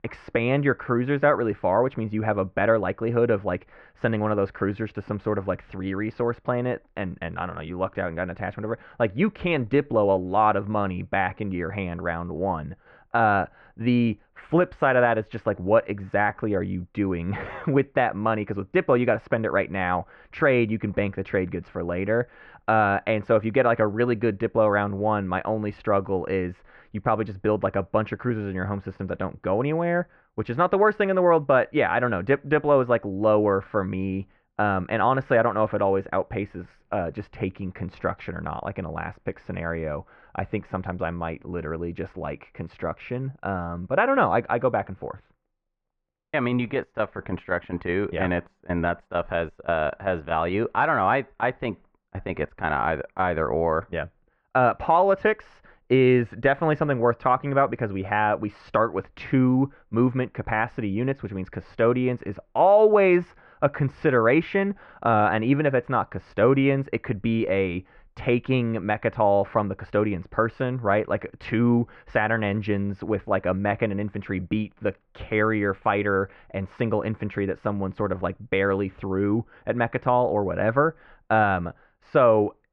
expand your cruisers out really far, which means you have a better likelihood of like sending one of those cruisers to some sort of like three resource planet. And, and I don't know, you lucked out and got an attachment over like you can Diplo a lot of money back into your hand round one. Uh, the flip side of that is just like, what exactly are you doing with that money? Because with Diplo, you got to spend it right now. Trade, you can bank the trade goods for later. Uh, and so if you get like a really good Diplo round one, my only struggle is you probably just build like a bunch of cruisers in your home system that don't go anywhere, which is not the worst thing in the world. But yeah, I don't know. Di- Diplo is like lower for me. Um, and honestly, I don't know if it always outpaces uh, just taking construction or not. Like in a last pick scenario, I think sometimes I might literally just like construction. Um, but I don't know. I, I go back and forth. Yeah, I mean, you get stuff for construction too, yeah. and it's and that stuff has uh has value. I don't know. I I think I think it's kind of either either or. Yeah. Uh, politics. Is definitely something worth talking about because we have we start with two movement capacity units, which means custodians is always a consideration. Uh, and even if it's not custodians, it could be a taking mechatall from the custodian's person, right? Like two Saturn engines with like a mech and an infantry beat the carrier fighter and single infantry that someone sort of like barely threw at mechatol or whatever. Um, so